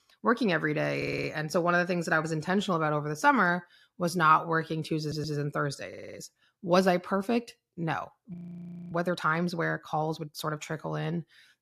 working every day. And so one of the things that I was intentional about over the summer was not working Tuesdays and Thursdays. Was I perfect? No. Were there times where calls would sort of trickle in?